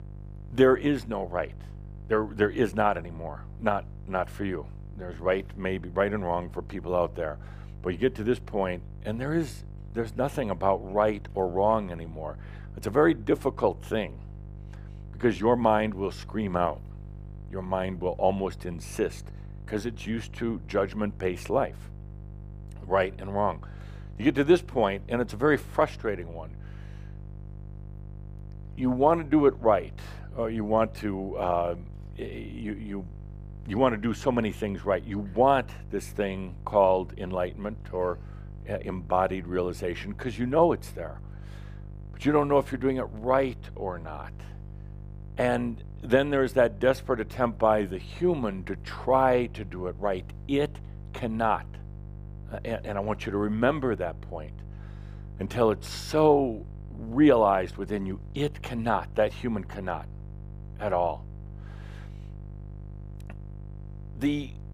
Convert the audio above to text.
There is no right. there, there is not anymore. Not not for you. There's right, maybe right and wrong for people out there. But you get to this point, and there is there's nothing about right or wrong anymore. It's a very difficult thing because your mind will scream out. Your mind will almost insist because it's used to judgment based life right and wrong. You get to this point, and it's a very frustrating one. You want to do it right, or you want to, uh, you, you, you want to do so many things right. You want this thing called enlightenment or embodied realization because you know it's there. But you don't know if you're doing it right or not. And then there's that desperate attempt by the human to try to do it right. It cannot. And I want you to remember that point until it's so realized within you. It cannot. That human cannot at all. The